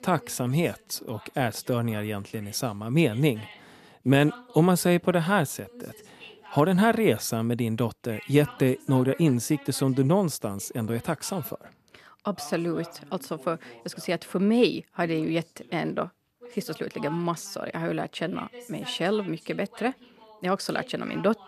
tacksamhet och ärstörningar egentligen i samma mening. Men om man säger på det här sättet, har den här resan med din dotter gett dig några insikter som du någonstans ändå är tacksam för? Absolut. Alltså för, jag skulle säga att för mig har det ju gett ändå gett massor. Jag har lärt känna mig själv mycket bättre. Jag har också lärt känna min